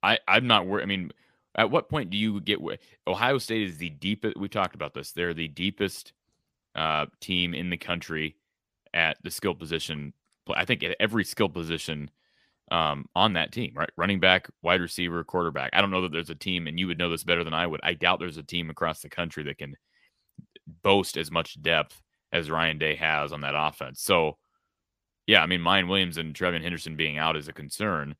I I'm not worried. I mean, at what point do you get wh- Ohio state is the deepest. We talked about this. They're the deepest, uh, team in the country. At the skill position, I think at every skill position um, on that team, right? Running back, wide receiver, quarterback. I don't know that there's a team, and you would know this better than I would. I doubt there's a team across the country that can boast as much depth as Ryan Day has on that offense. So, yeah, I mean, Mayan Williams and Trevin Henderson being out is a concern.